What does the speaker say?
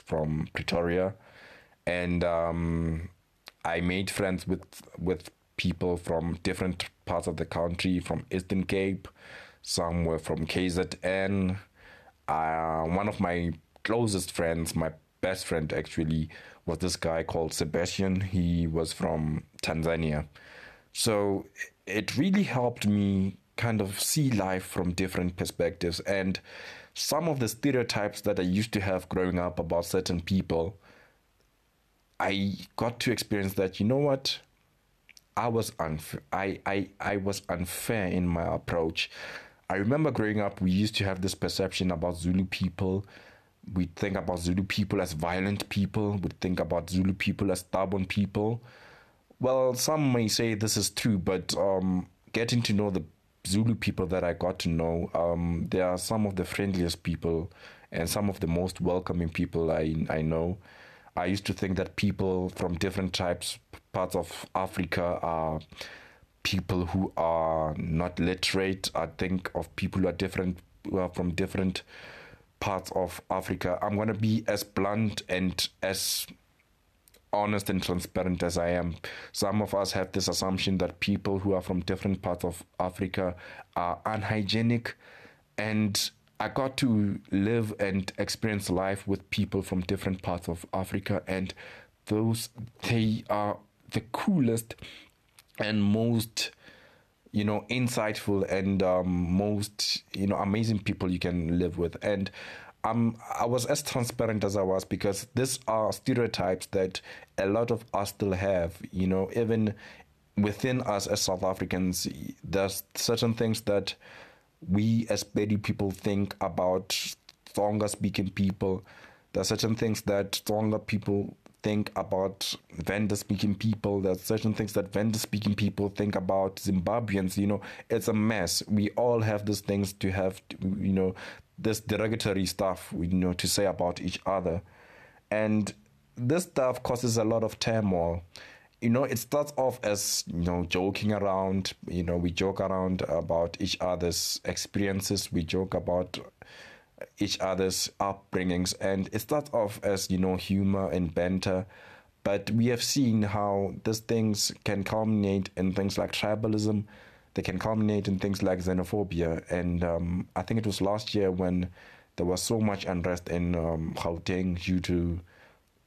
from Pretoria. And um I made friends with, with people from different parts of the country, from Eastern Cape, some were from KZN. Uh, one of my closest friends, my best friend actually, was this guy called Sebastian. He was from Tanzania. So it really helped me kind of see life from different perspectives. And some of the stereotypes that I used to have growing up about certain people. I got to experience that you know what I was unfair. I I I was unfair in my approach. I remember growing up we used to have this perception about Zulu people. We think about Zulu people as violent people, we would think about Zulu people as stubborn people. Well, some may say this is true, but um, getting to know the Zulu people that I got to know, um they are some of the friendliest people and some of the most welcoming people I I know. I used to think that people from different types parts of Africa are people who are not literate. I think of people who are different who are from different parts of Africa. I'm gonna be as blunt and as honest and transparent as I am. Some of us have this assumption that people who are from different parts of Africa are unhygienic and I got to live and experience life with people from different parts of Africa. And those, they are the coolest and most, you know, insightful and um, most, you know, amazing people you can live with. And I'm, I was as transparent as I was because these are stereotypes that a lot of us still have. You know, even within us as South Africans, there's certain things that we as baby people think about stronger speaking people there are certain things that stronger people think about vendor speaking people there are certain things that vendor speaking people think about zimbabweans you know it's a mess we all have these things to have you know this derogatory stuff you know to say about each other and this stuff causes a lot of turmoil you know, it starts off as, you know, joking around. You know, we joke around about each other's experiences. We joke about each other's upbringings. And it starts off as, you know, humor and banter. But we have seen how these things can culminate in things like tribalism. They can culminate in things like xenophobia. And um, I think it was last year when there was so much unrest in um, Gauteng due to